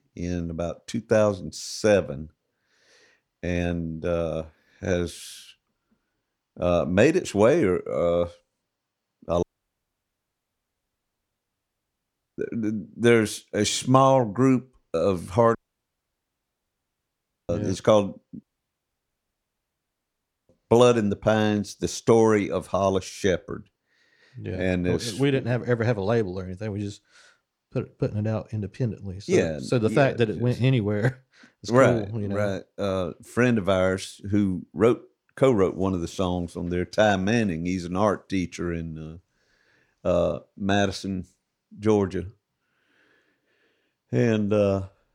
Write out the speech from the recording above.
in about 2007, and uh, has uh, made its way uh, there's a small group of hardcore uh yeah. It's called Blood in the Pines: The Story of Hollis Shepard. Yeah, and was, we didn't have ever have a label or anything. We were just put putting it out independently. So, yeah. So the fact yeah, that it just, went anywhere, is right? Cool, you know? Right. A uh, friend of ours who wrote co-wrote one of the songs on there. Ty Manning. He's an art teacher in uh, uh, Madison, Georgia, and